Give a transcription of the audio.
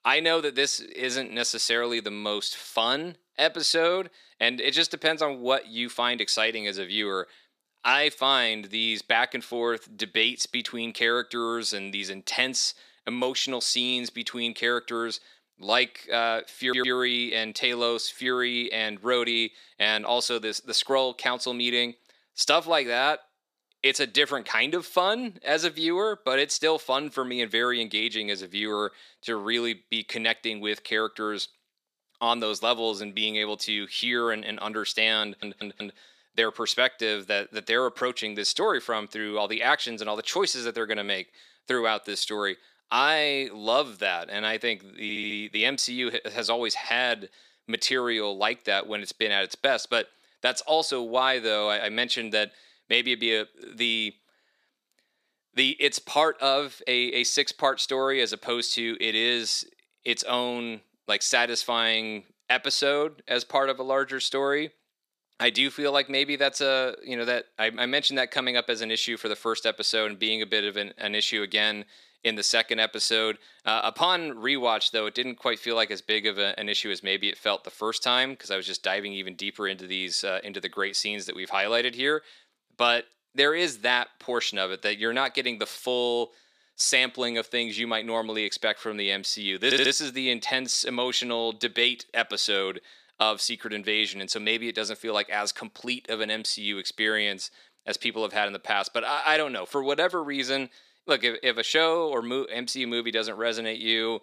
I know that this isn't necessarily the most fun episode, and it just depends on what you find exciting as a viewer. I find these back and forth debates between characters and these intense emotional scenes between characters, like uh, Fury and Talos, Fury and Rhodey, and also this the Skrull Council meeting, stuff like that. It's a different kind of fun as a viewer, but it's still fun for me and very engaging as a viewer to really be connecting with characters on those levels and being able to hear and, and understand their perspective that that they're approaching this story from through all the actions and all the choices that they're going to make throughout this story. I love that, and I think the the MCU has always had material like that when it's been at its best. But that's also why, though, I, I mentioned that maybe it'd be a, the the, it's part of a, a six-part story as opposed to it is its own like satisfying episode as part of a larger story i do feel like maybe that's a you know that i, I mentioned that coming up as an issue for the first episode and being a bit of an, an issue again in the second episode uh, upon rewatch though it didn't quite feel like as big of a, an issue as maybe it felt the first time because i was just diving even deeper into these uh, into the great scenes that we've highlighted here but there is that portion of it that you're not getting the full sampling of things you might normally expect from the MCU. This is the intense emotional debate episode of Secret Invasion, and so maybe it doesn't feel like as complete of an MCU experience as people have had in the past. But I, I don't know for whatever reason. Look, if, if a show or mo- MCU movie doesn't resonate you